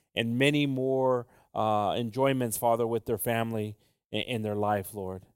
and many more uh, enjoyments, Father, with their family in their life, Lord